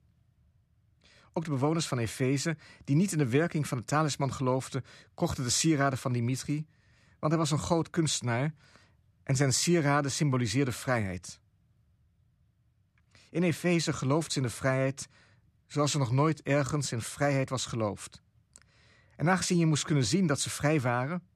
Ook de bewoners van Efeze, die niet in de werking van de talisman geloofden, kochten de sieraden van Dimitri, want hij was een groot kunstenaar en zijn sieraden symboliseerden vrijheid. In Efeze geloofde ze in de vrijheid zoals ze nog nooit ergens in vrijheid was geloofd. En aangezien je moest kunnen zien dat ze vrij waren,